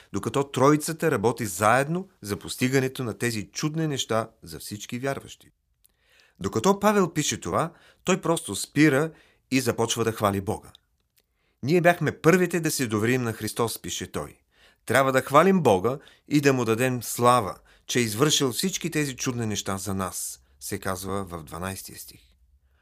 докато Троицата работи заедно за постигането на тези чудни неща за всички вярващи. Докато Павел пише това, той просто спира и започва да хвали Бога. Ние бяхме първите да се доверим на Христос, пише той. Трябва да хвалим Бога и да му дадем слава, че е извършил всички тези чудни неща за нас, се казва в 12 стих.